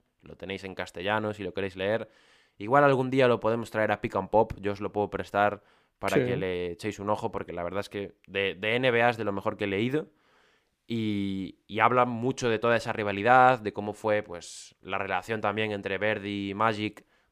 Lo tenéis en castellano si lo queréis leer. Igual algún día lo podemos traer a Pick and Pop. Yo os lo puedo prestar para sí. que le echéis un ojo, porque la verdad es que de, de NBA es de lo mejor que he leído. Y, y habla mucho de toda esa rivalidad, de cómo fue pues la relación también entre Verdi y Magic